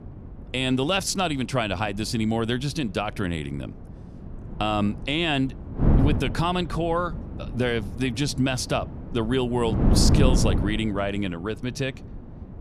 and the left's not even trying to hide this anymore. They're just indoctrinating them. Um, and with the Common Core, they've they've just messed up the real world skills like reading, writing, and arithmetic.